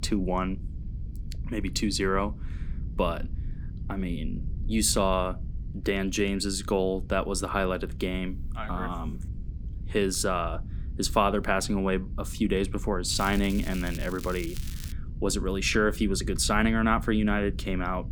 2-1, maybe 2-0. But I mean, you saw Dan James's goal. That was the highlight of the game. I agree. Um, his uh, his father passing away a few days before his signing, and then everybody wasn't really sure if he was a good signing or not for United, came out,